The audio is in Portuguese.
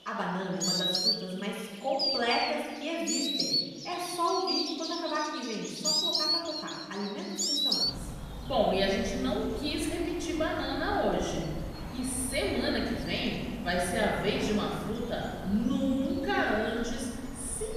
A banana é uma das frutas mais completas que existem. É só ouvir quando acabar aqui, gente. Só colocar para tocar. Alimentos funcionais. Bom, e a gente não quis repetir banana hoje. E semana que vem vai ser a vez de uma fruta nunca antes